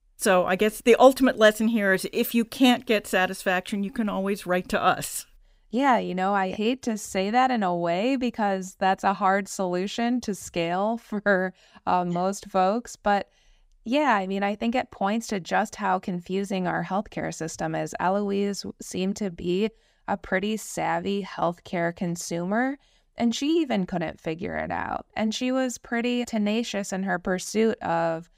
So, I guess the ultimate lesson here is if you can't get satisfaction, you can always write to us. Yeah, you know, I hate to say that in a way because that's a hard solution to scale for uh, most folks. But yeah, I mean, I think it points to just how confusing our healthcare system is. Eloise seemed to be a pretty savvy healthcare consumer, and she even couldn't figure it out. And she was pretty tenacious in her pursuit of